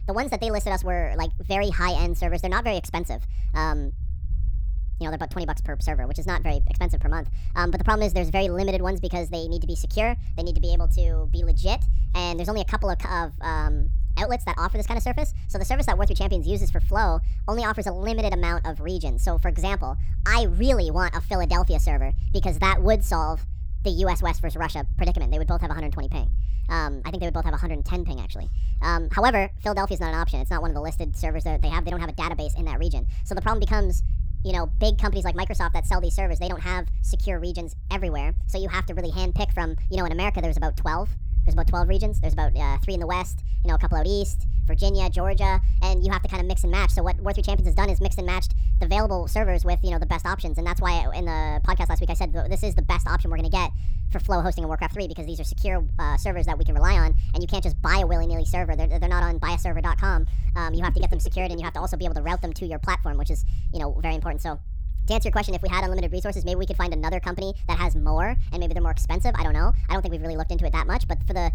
the ones that they listed us were like very high end servers, they're not very expensive. Um, you know they're about twenty bucks per server, which is not very expensive per month. Um, but the problem is there's very limited ones because they need to be secure, they need to be able to be legit, and there's only a couple of, of um, outlets that offer this kind of service. So the service that War Three Champions uses for flow only offers a limited amount of regions. So for example, I really want a Philadelphia server because that would solve the u.s. west versus russia predicament, they would both have 120 ping. Um, i think they would both have 110 ping, actually. Um, however, philadelphia is not an option. it's not one of the listed servers that they have. they don't have a database in that region. so the problem becomes, you know, big companies like microsoft that sell these servers, they don't have secure regions everywhere. so you have to really hand-pick from, you know, in america, there's about 12. there's about 12 regions. there's about uh, three in the west. You know, a couple out east, Virginia, Georgia, and you have to kind of mix and match. So what War Three Champions has done is mixed and matched the available servers with you know the best options, and that's why in the podcast last week I said this is the best option we're going to get for flow hosting in Warcraft Three because these are secure uh, servers that we can rely on, and you can't just buy a willy nilly server. They're they're not on buyaserver.com. Um, you have to get them secured, and you have to also be able to route them to your platform, which is, you know, very important. So, to answer your question, if we had unlimited resources, maybe we could find another company that has more, and maybe they're more expensive. I don't know. I don't think we've really looked into it that much. But for the,